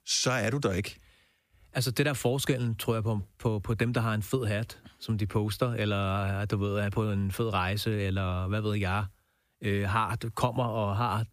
så er du der ikke. Altså, det der forskellen tror jeg, på, på på dem, der har en fed hat, som de poster, eller du ved, er på en fed rejse, eller hvad ved jeg, øh, har, kommer og har